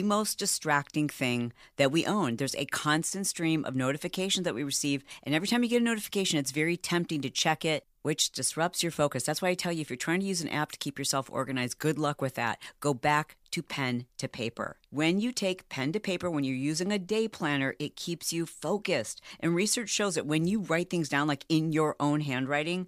most distracting thing that we own. There's a constant stream of notifications that we receive. And every time you get a notification, it's very tempting to check it. Which disrupts your focus. That's why I tell you if you're trying to use an app to keep yourself organized, good luck with that. Go back to pen to paper. When you take pen to paper, when you're using a day planner, it keeps you focused. And research shows that when you write things down, like in your own handwriting,